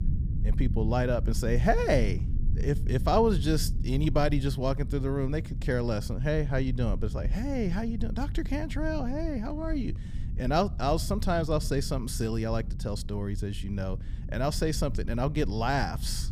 and people light up and say, Hey if if i was just anybody just walking through the room they could care less and, hey how you doing but it's like hey how you doing dr cantrell hey how are you and i'll i'll sometimes i'll say something silly i like to tell stories as you know and i'll say something and i'll get laughs